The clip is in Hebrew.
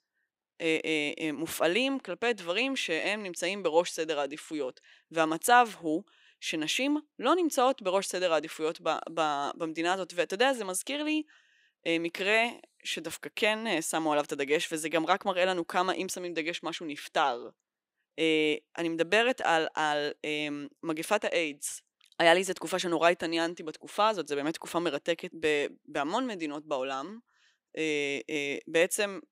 מופעלים כלפי דברים שהם נמצאים בראש סדר העדיפויות. והמצב הוא שנשים לא נמצאות בראש סדר העדיפויות ב- ב- במדינה הזאת. ואתה יודע, זה מזכיר לי מקרה שדווקא כן שמו עליו את הדגש, וזה גם רק מראה לנו כמה אם שמים דגש משהו נפתר. אני מדברת על, על מגפת האיידס. היה לי איזו תקופה שנורא התעניינתי בתקופה הזאת, זו באמת תקופה מרתקת ב- בהמון מדינות בעולם. בעצם,